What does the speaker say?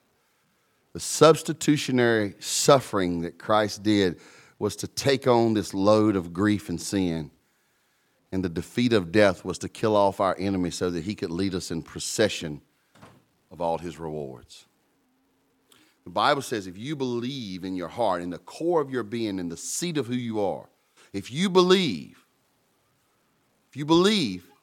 The substitutionary suffering that Christ did was to take on this load of grief and sin. And the defeat of death was to kill off our enemy so that he could lead us in procession of all his rewards. The Bible says if you believe in your heart, in the core of your being, in the seat of who you are, if you believe, if you believe,